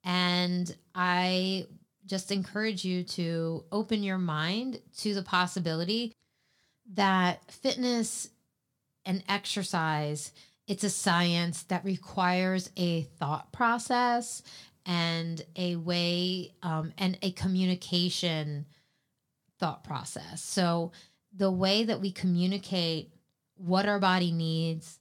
And I just encourage you to open your mind to the possibility that fitness and exercise it's a science that requires a thought process and a way um and a communication thought process so the way that we communicate what our body needs